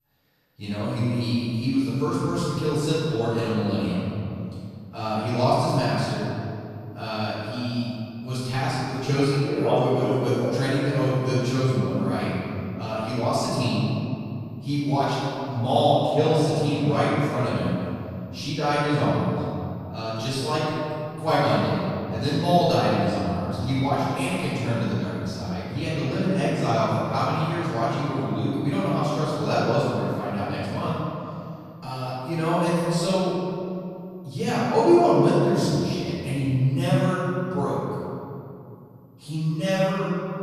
you know he he he was the first person to kill a sith lord in a millennium uh he lost his master uh he was tasked with choosing or with with brother. training the oh, the chosen one right uh, he lost Satine. He watched Maul kill Maul. Satine right in front of him. She died in his arms, uh, just like Qui Gon did. And then Maul died in his arms. He watched Anakin turn to the dark side. He had to live in exile for how many years, watching over Luke. We don't know how stressful that was. We're going to find out next month. Uh, you know, and and so, yeah, Obi Wan went through some shit, and he never broke. He never.